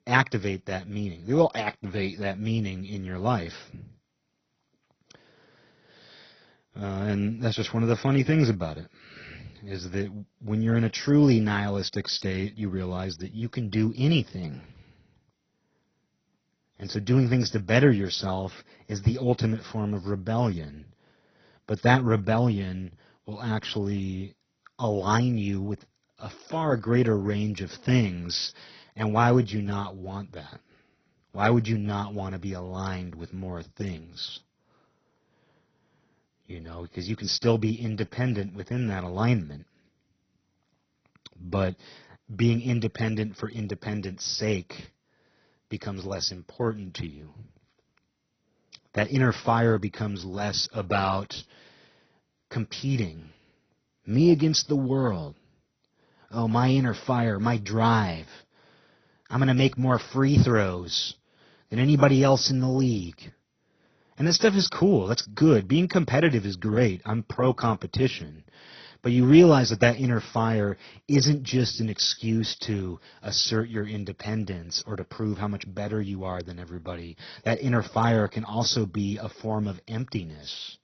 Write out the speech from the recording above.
activate that meaning. They will activate that meaning in your life. Uh, and that's just one of the funny things about it is that when you're in a truly nihilistic state, you realize that you can do anything. And so, doing things to better yourself is the ultimate form of rebellion. But that rebellion will actually align you with a far greater range of things. And why would you not want that? Why would you not want to be aligned with more things? You know, because you can still be independent within that alignment. But being independent for independence' sake becomes less important to you. That inner fire becomes less about competing. Me against the world. Oh, my inner fire, my drive. I'm going to make more free throws than anybody else in the league and that stuff is cool that's good being competitive is great i'm pro competition but you realize that that inner fire isn't just an excuse to assert your independence or to prove how much better you are than everybody that inner fire can also be a form of emptiness